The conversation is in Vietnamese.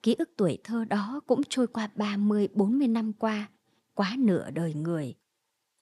ký ức tuổi thơ đó cũng trôi qua 30-40 năm qua, quá nửa đời người